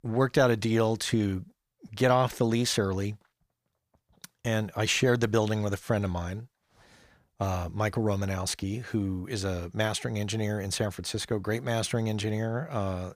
worked out a deal to get off the lease early and i shared the building with a friend of mine uh, michael romanowski who is a mastering engineer in san francisco great mastering engineer uh,